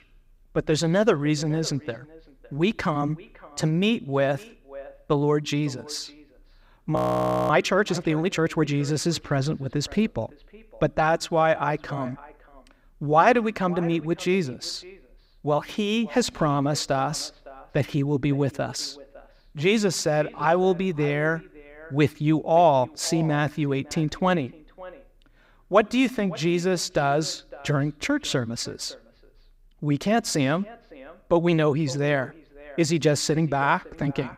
But there's another reason, isn't there? We come to meet with the Lord Jesus. My church isn't the only church where Jesus is present with his people, but that's why I come. Why do we come to meet with Jesus? Well, he has promised us that he will be with us. Jesus said, I will be there with you all. See Matthew 18, 20. What do you think Jesus does during church services? We can't see him, but we know he's there. Is he just sitting back thinking,